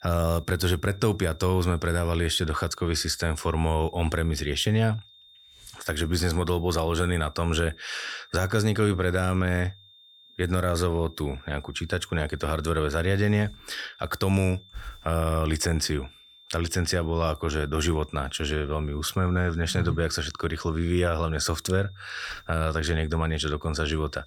Uh, pretože pred tou piatou sme predávali ešte dochádzkový systém formou on-premise riešenia. Takže business model bol založený na tom, že zákazníkovi predáme jednorázovo tú nejakú čítačku, nejaké to hardvérové zariadenie a k tomu uh, licenciu. Tá licencia bola akože doživotná, čo je veľmi úsmevné. V dnešnej dobe, ak sa všetko rýchlo vyvíja, hlavne software, takže niekto má niečo do konca života.